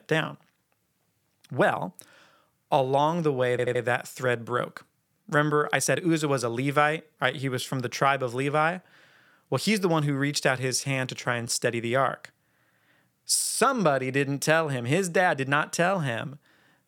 down. Well, along the way that thread broke. Remember I said Uzzah was a Levite, right? He was from the tribe of Levi. Well, he's the one who reached out his hand to try and steady the ark. Somebody didn't tell him, his dad did not tell him